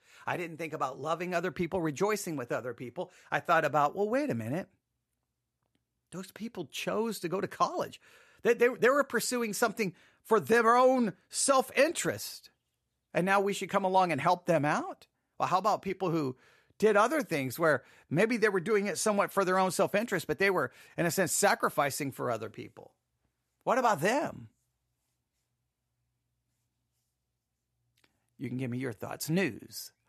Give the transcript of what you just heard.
I didn't think about loving other people, rejoicing with other people. I thought about, well, wait a minute. Those people chose to go to college, they, they, they were pursuing something for their own self interest. And now we should come along and help them out. Well, how about people who did other things where maybe they were doing it somewhat for their own self-interest but they were in a sense sacrificing for other people what about them you can give me your thoughts news